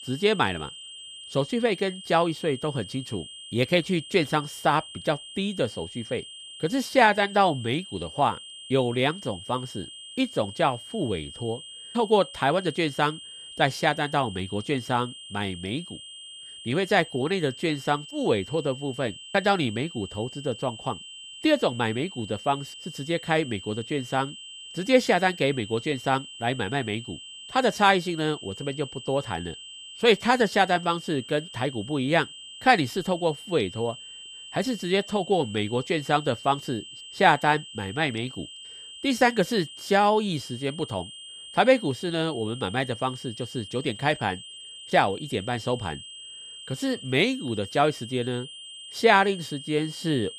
直接买了嘛，手续费跟交易税都很清楚，也可以去券商杀比较低的手续费。可是下单到美股的话有两种方式，一种叫付委托，透过台湾的券商再下单到美国券商买美股，你会在国内的券商付委托的部分看到你美股投资的状况。第二种买美股的方式是直接开美国的券商，直接下单给美国券商来买卖美股。它的差异性呢，我这边就不多谈了。所以它的下单方式跟台股不一样，看你是透过副委托，还是直接透过美国券商的方式下单买卖美股。第三个是交易时间不同，台北股市呢，我们买卖的方式就是九点开盘，下午一点半收盘。可是美股的交易时间呢，夏令时间是